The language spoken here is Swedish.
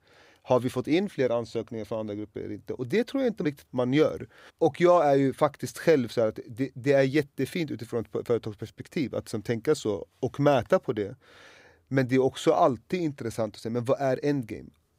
Har vi fått in fler ansökningar från andra grupper? eller inte? Och Det tror jag inte riktigt man gör. Och Jag är ju faktiskt själv så här att det, det är jättefint utifrån ett företagsperspektiv att som, tänka så och mäta på det. Men det är också alltid intressant att säga, Men vad är endgame